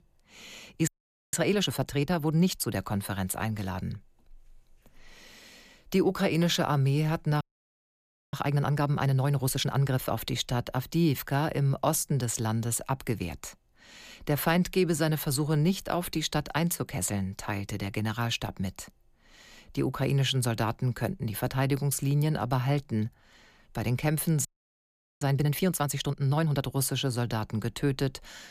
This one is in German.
Israelische Vertreter wurden nicht zu der Konferenz eingeladen. Die ukrainische Armee hat nach eigenen Angaben einen neuen russischen Angriff auf die Stadt Avdiivka im Osten des Landes abgewehrt. Der Feind gebe seine Versuche nicht auf, die Stadt einzukesseln, teilte der Generalstab mit. Die ukrainischen Soldaten könnten die Verteidigungslinien aber halten. Bei den Kämpfen seien binnen 24 Stunden 900 russische Soldaten getötet